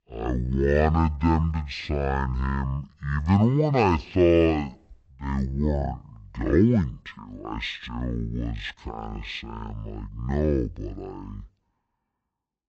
I wanted them to sign him, even when I thought they weren't going to. I still was kind of saying, like, no, but I